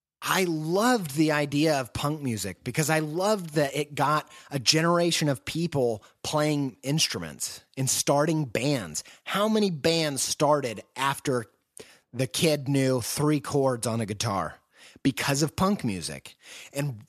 I loved the idea of punk music because I loved that it got a generation of people playing instruments and starting bands. How many bands started after? The kid knew three chords on a guitar because of punk music. And